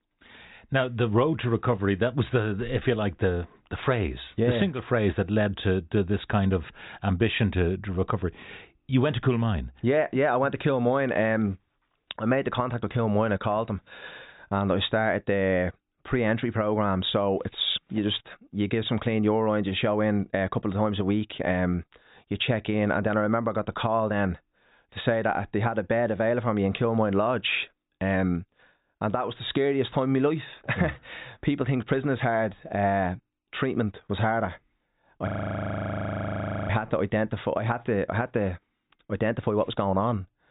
Now the road to recovery—that was the, the, if you like, the the phrase, yeah. the single phrase that led to, to this kind of ambition to, to recovery. You went to Mine? Yeah, yeah, I went to Kilmoyne. and um, I made the contact with Kilmoyne, I called them, and I started the pre-entry program. So it's you just you give some clean urine, you show in a couple of times a week, um, you check in, and then I remember I got the call then to say that they had a bed available for me in Kilmoyne Lodge. Um, and that was the scariest time in my life. Yeah. People think prison is hard. Uh, treatment was harder. I had to identify I had to, I had to identify what was going on.